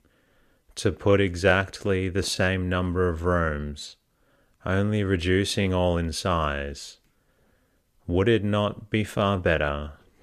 To put exactly the same number of rooms, only reducing all in size? Would it not be far better